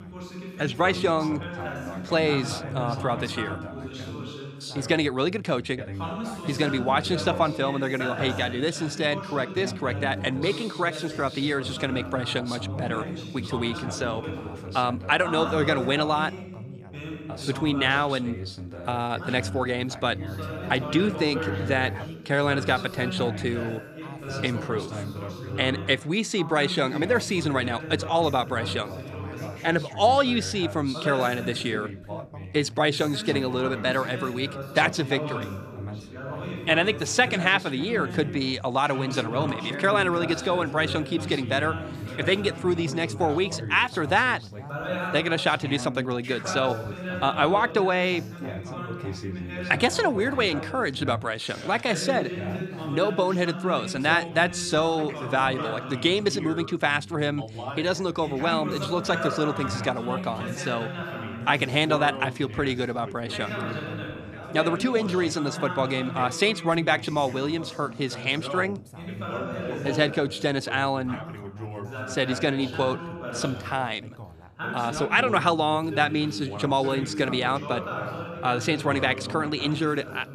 as Bryce Young plays uh, throughout this year, he's going to get really good coaching he's going to be watching stuff on film and they're going to go hey you got to do this instead correct this correct that and making corrections throughout the year is just going to make bryce young much better week to week and so um, i don't know if they're going to win a lot between now and uh, the next four games but i do think that carolina has got potential to improve and if we see bryce young i mean their season right now it's all about bryce young and if all you see from carolina this year is bryce young just getting a little bit better every week that's a victory and I think the second half of the year could be a lot of wins in a row. Maybe if Carolina really gets going, Bryce Young keeps getting better. If they can get through these next four weeks, after that, they get a shot to do something really good. So uh, I walked away, I guess, in a weird way, encouraged about Bryce Young. Like I said, no boneheaded throws, and that that's so valuable. Like the game isn't moving too fast for him. He doesn't look overwhelmed. It just looks like there's little things he's got to work on. And so I can handle that. I feel pretty good about Bryce Young. Now, there were two injuries in this football game. Uh, Saints running back Jamal Williams hurt his hamstring. His head coach, Dennis Allen, said he's going to need, quote, some time. Uh, so I don't know how long that means Jamal Williams is going to be out, but uh, the Saints running back is currently injured. I-,